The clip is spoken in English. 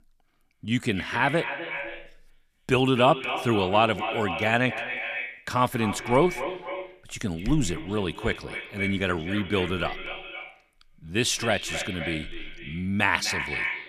You can have it, build it up through a lot of organic confidence growth, but you can lose it really quickly and then you got to rebuild it up. This stretch is going to be massively